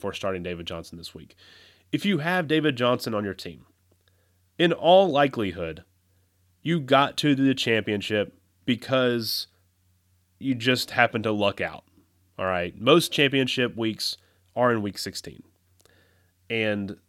starting David Johnson this week. If you have David Johnson on your team, in all likelihood, you got to the championship because. You just happen to luck out, all right. Most championship weeks are in week sixteen, and